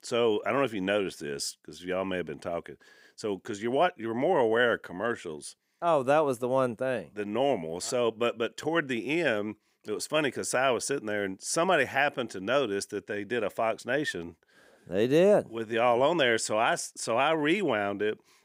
So I don't know if you noticed this because y'all may have been talking. So because you're what you're more aware of commercials oh that was the one thing. the normal so but but toward the end it was funny because i si was sitting there and somebody happened to notice that they did a fox nation they did. with y'all the on there so i so i rewound it